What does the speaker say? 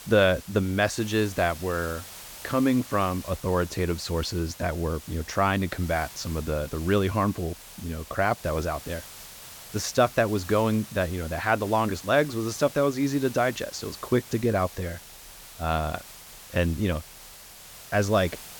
the the messages that were coming from authoritative sources that were, you know, trying to combat some of the the really harmful, you know, crap that was out there the stuff that was going that, you know, that had the longest legs was the stuff that was easy to digest. It was quick to get out there. Uh and, you know, as like